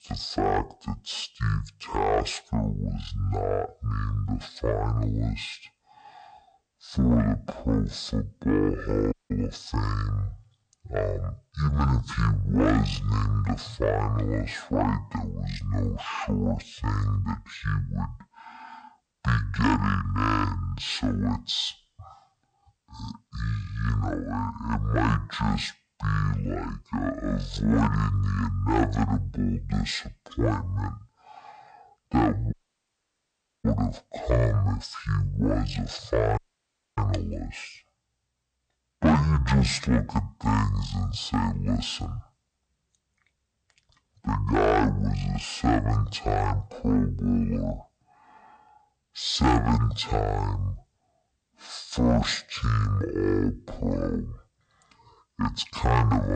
the fact that Steve Tasker was not named a finalist for the Pro Football Hall of Fame. Um, even if he was named a finalist, right, there was no sure thing that he would be getting in. So it's, you know, it, it might just be like avoiding the inevitable disappointment that would have come if he was a finalist. But you just look at things and say, listen, the guy was a seven time Pro Bowler. Seven time first team All Pro, it's kind of